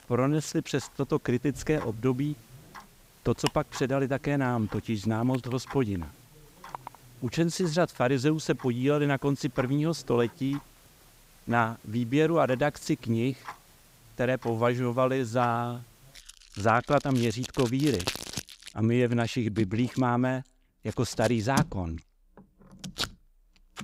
pronesli přes toto kritické období to, co pak předali také nám, totiž známost hospodina. Učenci z řad farizeů se podíleli na konci prvního století na výběru a redakci knih, které považovali za základ a měřítko víry. A my je v našich biblích máme jako starý zákon.